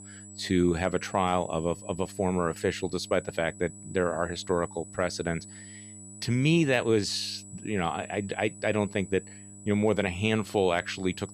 to have a trial of a, of a former official, despite the fact that there are historical precedents. To me, that was, you know, I, I, I don't think that, you know, more than a handful actually took